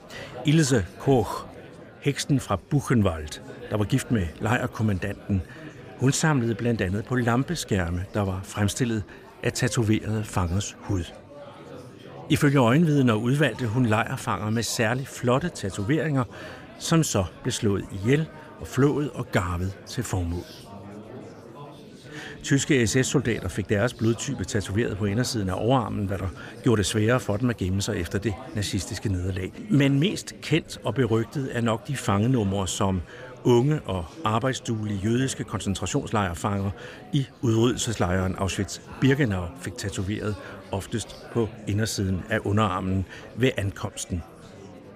Ilse Koch, heksen fra Buchenwald, der var gift med lejrkommandanten hun samlede blandt andet på lampeskærme, der var fremstillet af tatoverede fangers hud. Ifølge øjenvidner udvalgte hun fanger med særligt flotte tatoveringer, som så blev slået ihjel og flået og garvet til formålet. Tyske SS-soldater fik deres blodtype tatoveret på indersiden af overarmen, hvad der gjorde det sværere for dem at gemme sig efter det nazistiske nederlag. Men mest kendt og berygtet er nok de fange-numre, som unge og arbejdsduelige jødiske koncentrationslejrefanger i udryddelseslejren Auschwitz-Birkenau fik tatoveret, oftest på indersiden af underarmen ved ankomsten.